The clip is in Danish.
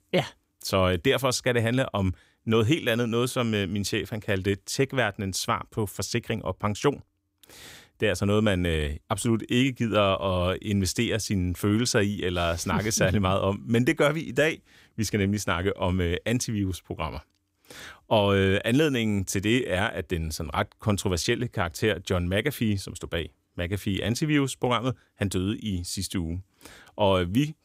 Ja. Så øh, derfor skal det handle om noget helt andet, noget som øh, min chef han kaldte tech svar på forsikring og pension. Det er altså noget, man øh, absolut ikke gider at investere sine følelser i, eller snakke særlig meget om, men det gør vi i dag. Vi skal nemlig snakke om øh, antivirusprogrammer. Og anledningen til det er, at den sådan ret kontroversielle karakter, John McAfee, som stod bag McAfee Antivirus-programmet, han døde i sidste uge. Og vi